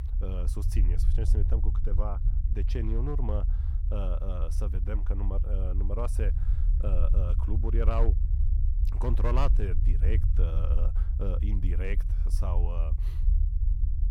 susține facem să ne uităm cu câteva decenii în urmă: uh, uh, să vedem că număr, uh, numeroase uh, uh, cluburi erau controlate direct, uh, uh, indirect sau uh, uh,